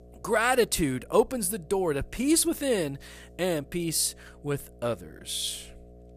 Gratitude opens the door to peace within and peace with others.